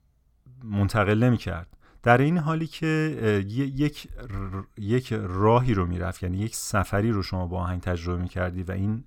منتقل نمی کرد در این حالی که یک, راهی رو می رفت یعنی یک سفری رو شما با آهنگ تجربه می کردی و این